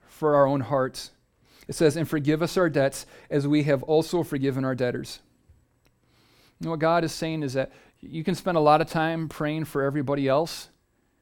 for our own hearts. It says, And forgive us our debts as we have also forgiven our debtors. And what God is saying is that you can spend a lot of time praying for everybody else,